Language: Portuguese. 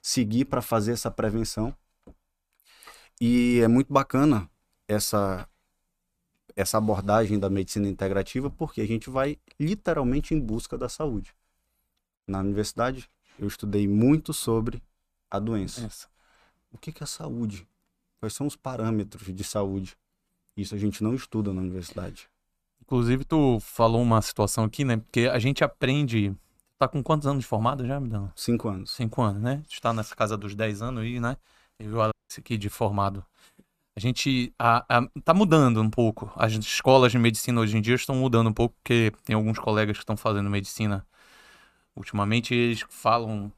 seguir para fazer essa prevenção. E é muito bacana essa essa abordagem da medicina integrativa, porque a gente vai literalmente em busca da saúde na universidade eu estudei muito sobre a doença Essa. o que é a saúde quais são os parâmetros de saúde isso a gente não estuda na universidade inclusive tu falou uma situação aqui né porque a gente aprende tá com quantos anos de formado já me dando cinco anos cinco anos né está nessa casa dos dez anos aí né E o Alex aqui de formado a gente a, a, tá mudando um pouco as escolas de medicina hoje em dia estão mudando um pouco porque tem alguns colegas que estão fazendo medicina Ultimamente eles falam,